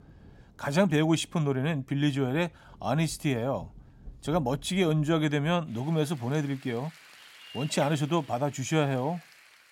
가장 배우고 싶은 노래는 빌리조엘의 아니스티예요. 제가 멋지게 연주하게 되면 녹음해서 보내드릴게요. 원치 않으셔도 받아주셔야 해요.